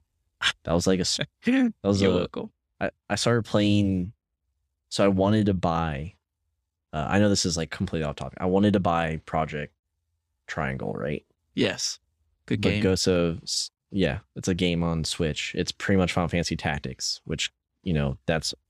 that was like a that was a, local. I, I started playing so I wanted to buy uh, I know this is like completely off topic I wanted to buy project triangle right yes good game so yeah it's a game on switch it's pretty much Final Fantasy Tactics which you know that's